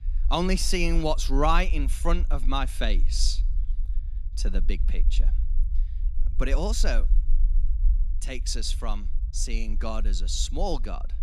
only seeing what's right in front of my face to the big picture. But it also takes us from seeing God as a small God